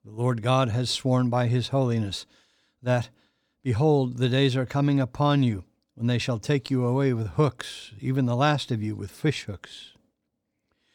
The Lord God has sworn by his holiness that, Behold, the days are coming upon you, and they shall take you away with hooks, even the last of you with fishhooks.